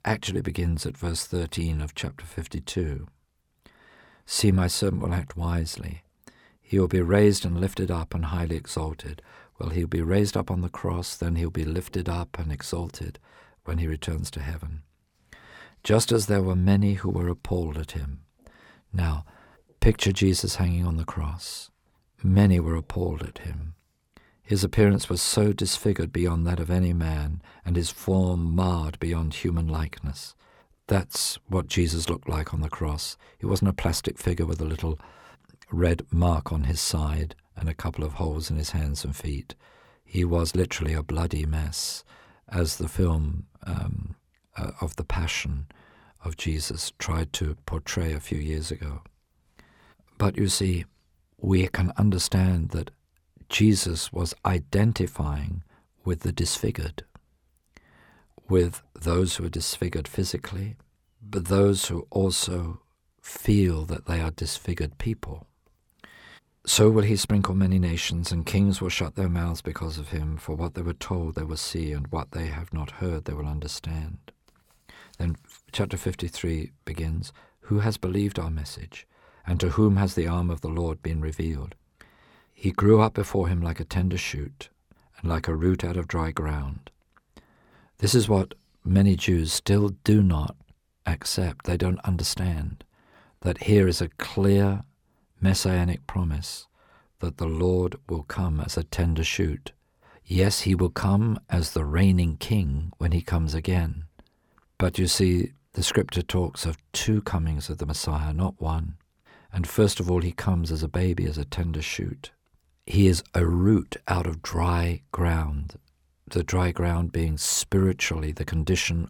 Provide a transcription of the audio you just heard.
actually begins at verse 13 of chapter 52. See, my servant will act wisely. He will be raised and lifted up and highly exalted. Well, he'll be raised up on the cross, then he'll be lifted up and exalted when he returns to heaven. Just as there were many who were appalled at him. Now, picture Jesus hanging on the cross. Many were appalled at him. His appearance was so disfigured beyond that of any man, and his form marred beyond human likeness. That's what Jesus looked like on the cross. He wasn't a plastic figure with a little red mark on his side and a couple of holes in his hands and feet. He was literally a bloody mess, as the film um, of the Passion. Of Jesus tried to portray a few years ago. But you see, we can understand that Jesus was identifying with the disfigured, with those who are disfigured physically, but those who also feel that they are disfigured people. So will he sprinkle many nations, and kings will shut their mouths because of him, for what they were told they will see, and what they have not heard they will understand. Then chapter 53 begins Who has believed our message? And to whom has the arm of the Lord been revealed? He grew up before him like a tender shoot and like a root out of dry ground. This is what many Jews still do not accept. They don't understand that here is a clear messianic promise that the Lord will come as a tender shoot. Yes, he will come as the reigning king when he comes again. But you see, the scripture talks of two comings of the Messiah, not one. And first of all, he comes as a baby, as a tender shoot. He is a root out of dry ground, the dry ground being spiritually the condition